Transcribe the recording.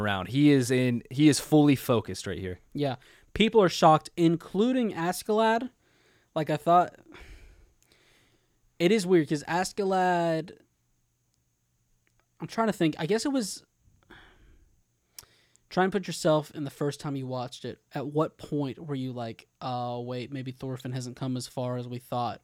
He is in. He is fully focused right here. Yeah, people are shocked, including Ascalad. Like I thought, it is weird because Ascalad. I'm trying to think. I guess it was. Try and put yourself in the first time you watched it. At what point were you like, "Oh, wait, maybe Thorfinn hasn't come as far as we thought